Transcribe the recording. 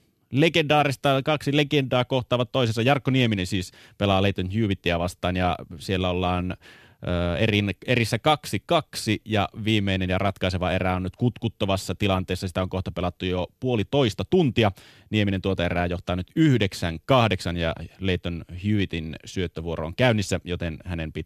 Legendaarista kaksi legendaa kohtaavat toisessa. Jarkko Nieminen siis pelaa Leighton Hewittia vastaan ja siellä ollaan erin, erissä 2-2 kaksi, kaksi, ja viimeinen ja ratkaiseva erä on nyt kutkuttavassa tilanteessa. Sitä on kohta pelattu jo puolitoista tuntia. Nieminen tuota erää johtaa nyt 9-8 ja Leiton Hyytin syöttövuoro on käynnissä, joten hänen